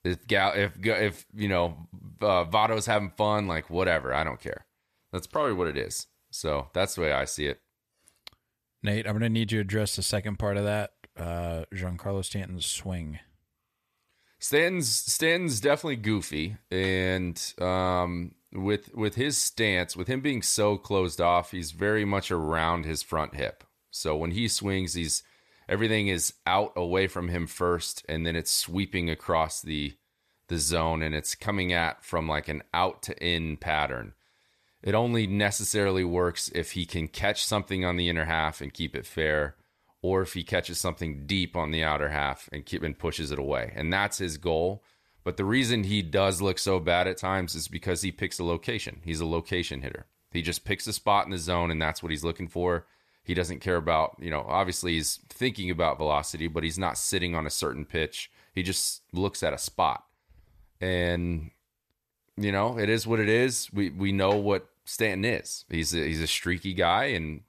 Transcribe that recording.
If, if if you know uh, vados having fun like whatever I don't care that's probably what it is so that's the way I see it Nate I'm gonna need you to address the second part of that uh Giancarlo Stanton's swing Stanton's Stanton's definitely goofy and um with with his stance with him being so closed off he's very much around his front hip so when he swings he's Everything is out away from him first, and then it's sweeping across the the zone, and it's coming at from like an out to in pattern. It only necessarily works if he can catch something on the inner half and keep it fair, or if he catches something deep on the outer half and keep and pushes it away. And that's his goal. But the reason he does look so bad at times is because he picks a location. He's a location hitter. He just picks a spot in the zone and that's what he's looking for. He doesn't care about, you know. Obviously, he's thinking about velocity, but he's not sitting on a certain pitch. He just looks at a spot, and you know, it is what it is. We we know what Stanton is. He's a, he's a streaky guy, and